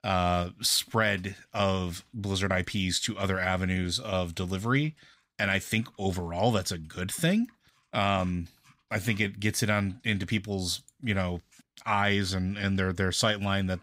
spread of blizzard ips to other avenues of delivery and i think overall that's a good thing um, i think it gets it on into people's you know, eyes and and their their sight line that